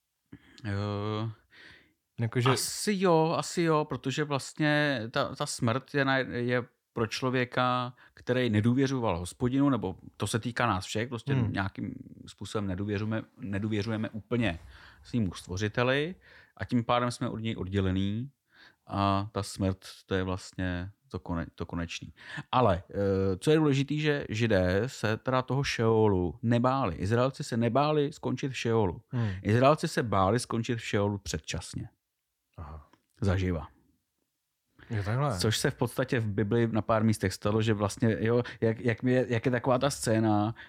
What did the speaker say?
Jakože... Asi jo, asi jo, protože vlastně ta, ta smrt je, na, je pro člověka, který nedůvěřoval hospodinu, nebo to se týká nás všech, prostě hmm. nějakým způsobem nedůvěřujeme, nedůvěřujeme úplně svým stvořiteli a tím pádem jsme od něj oddělený. A ta smrt, to je vlastně to konečný. Ale, co je důležité, že židé se teda toho Šeolu nebáli. Izraelci se nebáli skončit v Šeolu. Hmm. Izraelci se báli skončit v Šeolu předčasně. Aha. Zaživa. Je Což se v podstatě v Bibli na pár místech stalo, že vlastně, jo, jak, jak, je, jak je taková ta scéna